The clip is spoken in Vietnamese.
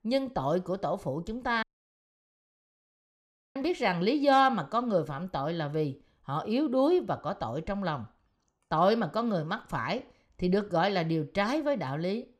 nhưng tội của tổ phụ chúng ta nên biết rằng lý do mà có người phạm tội là vì Họ yếu đuối và có tội trong lòng Tội mà có người mắc phải Thì được gọi là điều trái với đạo lý